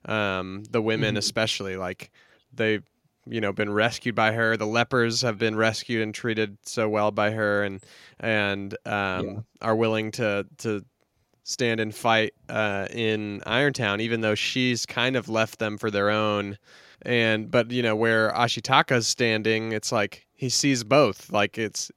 um the women mm-hmm. especially like they've you know been rescued by her the lepers have been rescued and treated so well by her and and um yeah. are willing to to stand and fight uh in irontown even though she's kind of left them for their own and but you know where ashitaka's standing it's like he sees both like it's